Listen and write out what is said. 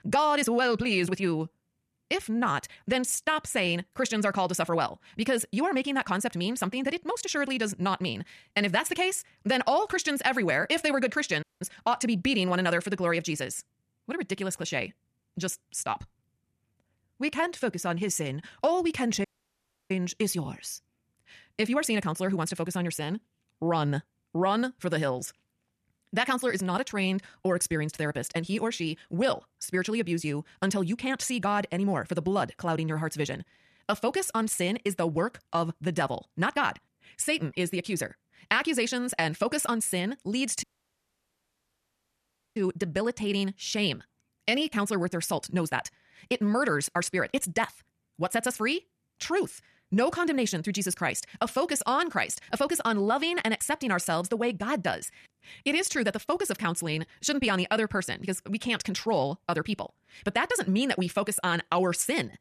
God is well pleased with you. If not, then stop saying, Christians are called to suffer well, because you are making that concept mean something that it most assuredly does not mean. And if that's the case, then all Christians everywhere, if they were good Christians, ought to be beating one another for the glory of Jesus. What a ridiculous cliche. Just stop. We can't focus on his sin. All we can change is yours. If you are seeing a counselor who wants to focus on your sin, run. Run for the hills. That counselor is not a trained, or experienced therapist and he or she will spiritually abuse you until you can't see God anymore for the blood clouding your heart's vision a focus on sin is the work of the devil not god satan is the accuser accusations and focus on sin leads to debilitating shame any counselor worth their salt knows that it murders our spirit. It's death. What sets us free? Truth. No condemnation through Jesus Christ. A focus on Christ. A focus on loving and accepting ourselves the way God does. It is true that the focus of counseling shouldn't be on the other person because we can't control other people. But that doesn't mean that we focus on our sin.